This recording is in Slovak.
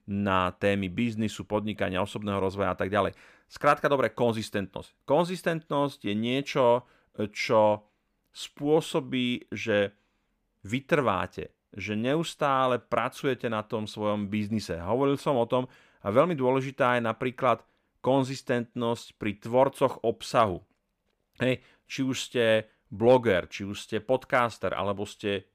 na témy biznisu, podnikania, osobného rozvoja a tak ďalej. Skrátka dobre, konzistentnosť. Konzistentnosť je niečo, čo spôsobí, že vytrváte, že neustále pracujete na tom svojom biznise. Hovoril som o tom a veľmi dôležitá je napríklad konzistentnosť pri tvorcoch obsahu. Hej, či už ste bloger, či už ste podcaster alebo ste